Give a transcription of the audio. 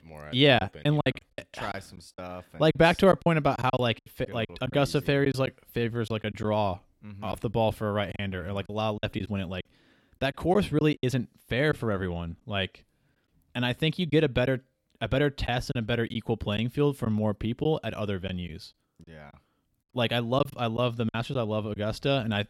more. At yeah, the open, and like know, try some stuff. And like back to our point about how like it fit, like Augusta Fairies like favors like a draw mm-hmm. off the ball for a right hander, mm-hmm. or like a lot of lefties win it. Like that course really isn't fair for everyone. Like, and I think you get a better a better test and a better equal playing field for more people at other venues yeah like i love i love the masters i love augusta and I,